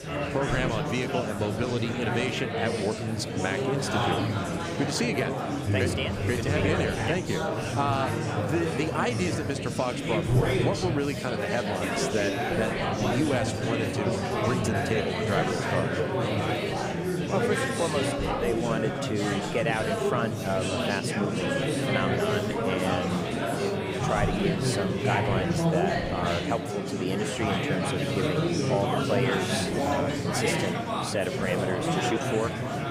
program on vehicle and mobility innovation at wharton's mac institute good to see you again Thanks, Great. Dan. Great to, to, to have you in here. Yeah. Thank you. Uh, the The ideas that Mr. Fox brought forth. What were really kind of the headlines that that the U.S. wanted to bring to the table on driverless cars? Well, first and foremost, they wanted to get out in front of a fast-moving phenomenon and try to give some guidelines that are helpful to the industry in terms of giving all the players a consistent set of parameters to shoot for,